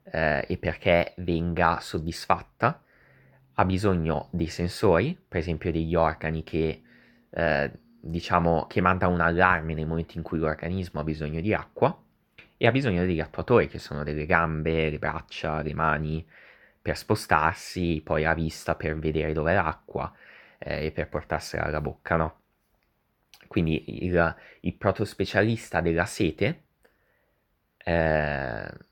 eh, e perché venga soddisfatta, ha bisogno dei sensori, per esempio degli organi che, eh, diciamo, che mandano un allarme nel momento in cui l'organismo ha bisogno di acqua. E ha bisogno degli attuatori che sono delle gambe, le braccia, le mani per spostarsi, poi a vista per vedere dove è l'acqua eh, e per portarsela alla bocca. No? Quindi il, il proto specialista della sete eh,